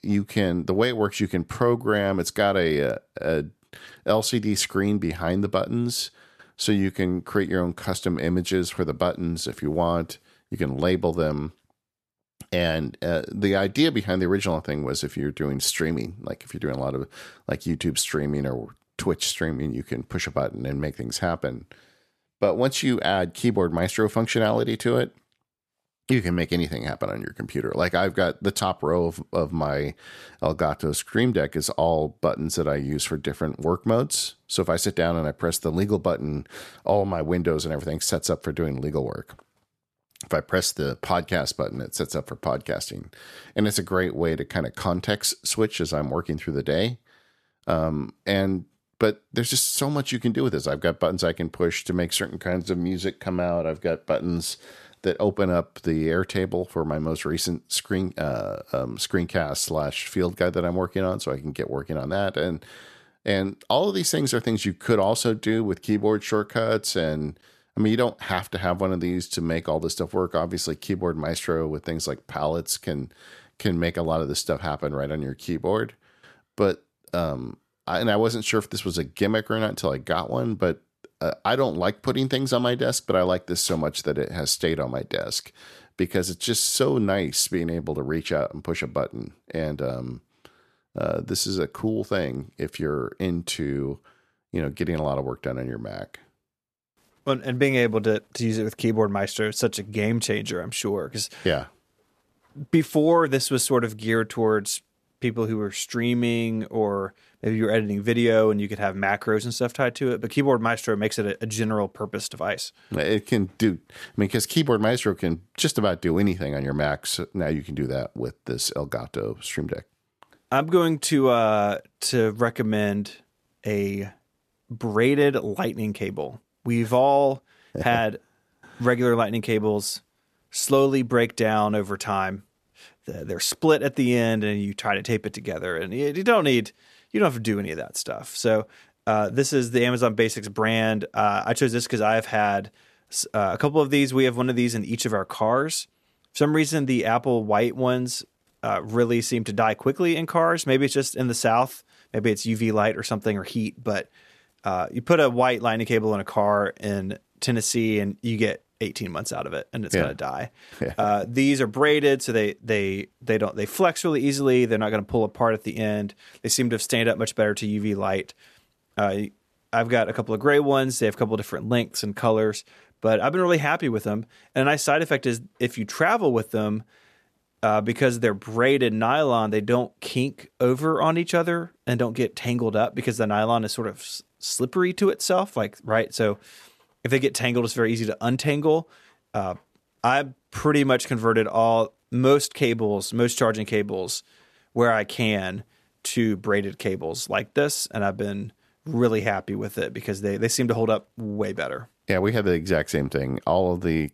you can, the way it works, you can program it's got a, a, a LCD screen behind the buttons. So you can create your own custom images for the buttons if you want. You can label them. And uh, the idea behind the original thing was if you're doing streaming, like if you're doing a lot of like YouTube streaming or. Twitch streaming, you can push a button and make things happen. But once you add keyboard maestro functionality to it, you can make anything happen on your computer. Like I've got the top row of of my Elgato Scream Deck is all buttons that I use for different work modes. So if I sit down and I press the legal button, all my windows and everything sets up for doing legal work. If I press the podcast button, it sets up for podcasting. And it's a great way to kind of context switch as I'm working through the day. Um, And but there's just so much you can do with this. I've got buttons I can push to make certain kinds of music come out. I've got buttons that open up the Airtable for my most recent screen uh, um, screencast slash field guide that I'm working on, so I can get working on that. And and all of these things are things you could also do with keyboard shortcuts. And I mean, you don't have to have one of these to make all this stuff work. Obviously, Keyboard Maestro with things like palettes can can make a lot of this stuff happen right on your keyboard. But um, I, and I wasn't sure if this was a gimmick or not until I got one. But uh, I don't like putting things on my desk, but I like this so much that it has stayed on my desk because it's just so nice being able to reach out and push a button. And um, uh, this is a cool thing if you're into, you know, getting a lot of work done on your Mac. Well, and being able to to use it with Keyboard Maestro is such a game changer. I'm sure because yeah, before this was sort of geared towards people who were streaming or. If you're editing video and you could have macros and stuff tied to it, but Keyboard Maestro makes it a, a general-purpose device. It can do. I mean, because Keyboard Maestro can just about do anything on your Macs. So now you can do that with this Elgato Stream Deck. I'm going to uh, to recommend a braided lightning cable. We've all had regular lightning cables slowly break down over time. They're split at the end, and you try to tape it together, and you don't need you don't have to do any of that stuff so uh, this is the amazon basics brand uh, i chose this because i have had a couple of these we have one of these in each of our cars for some reason the apple white ones uh, really seem to die quickly in cars maybe it's just in the south maybe it's uv light or something or heat but uh, you put a white lining cable in a car in tennessee and you get Eighteen months out of it, and it's yeah. going to die. Yeah. Uh, these are braided, so they they they don't they flex really easily. They're not going to pull apart at the end. They seem to have stand up much better to UV light. Uh, I've got a couple of gray ones. They have a couple of different lengths and colors, but I've been really happy with them. And a nice side effect is if you travel with them, uh, because they're braided nylon, they don't kink over on each other and don't get tangled up because the nylon is sort of slippery to itself. Like right, so. If they get tangled, it's very easy to untangle. Uh, I've pretty much converted all most cables, most charging cables, where I can, to braided cables like this, and I've been really happy with it because they they seem to hold up way better. Yeah, we have the exact same thing. All of the